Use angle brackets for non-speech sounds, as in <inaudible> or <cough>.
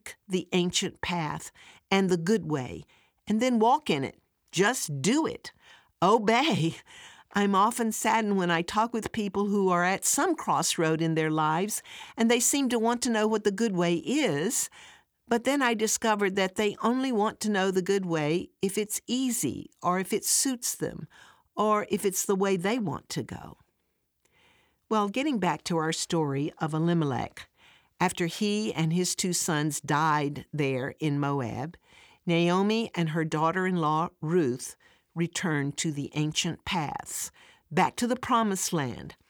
the ancient path and the good way and then walk in it. Just do it. obey. <laughs> i'm often saddened when i talk with people who are at some crossroad in their lives and they seem to want to know what the good way is but then i discovered that they only want to know the good way if it's easy or if it suits them or if it's the way they want to go. well getting back to our story of elimelech after he and his two sons died there in moab naomi and her daughter in law ruth returned to the ancient paths back to the promised land